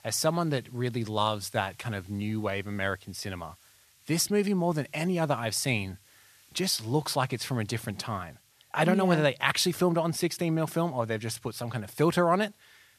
as someone that really loves that kind of new wave American cinema, this movie more than any other I've seen just looks like it's from a different time i don't yeah. know whether they actually filmed it on 16mm film or they've just put some kind of filter on it